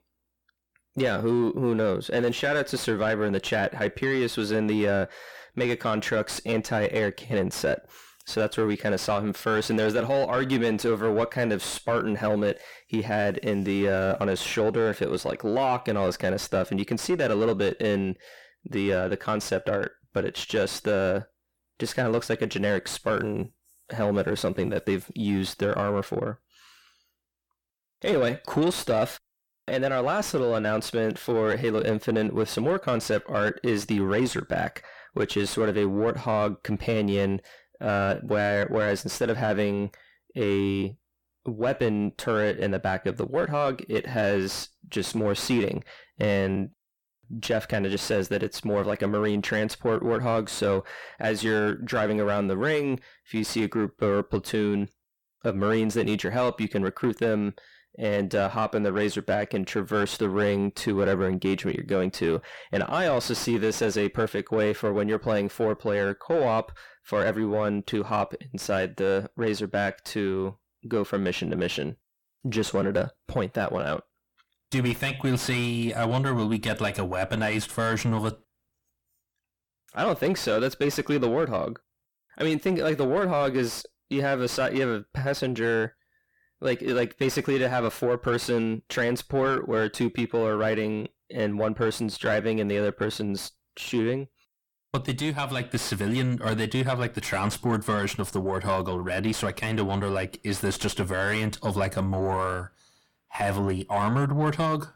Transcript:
yeah, who who knows? And then shout out to Survivor in the chat. Hyperius was in the uh, Megacon trucks anti-air cannon set, so that's where we kind of saw him first. And there's that whole argument over what kind of Spartan helmet he had in the uh, on his shoulder, if it was like lock and all this kind of stuff. And you can see that a little bit in the uh, the concept art, but it's just the uh, just kind of looks like a generic Spartan helmet or something that they've used their armor for. Anyway, cool stuff. And then our last little announcement for Halo Infinite with some more concept art is the Razorback, which is sort of a Warthog companion. Uh, where, whereas instead of having a weapon turret in the back of the Warthog, it has just more seating. And Jeff kind of just says that it's more of like a Marine transport Warthog. So as you're driving around the ring, if you see a group or a platoon of Marines that need your help, you can recruit them and uh, hop in the razorback and traverse the ring to whatever engagement you're going to. And I also see this as a perfect way for when you're playing four player co-op for everyone to hop inside the razorback to go from mission to mission. Just wanted to point that one out. Do we think we'll see I wonder will we get like a weaponized version of it? I don't think so. That's basically the warthog. I mean, think like the warthog is you have a you have a passenger like, like, basically, to have a four person transport where two people are riding and one person's driving and the other person's shooting. But they do have like the civilian or they do have like the transport version of the Warthog already. So I kind of wonder, like, is this just a variant of like a more heavily armored Warthog?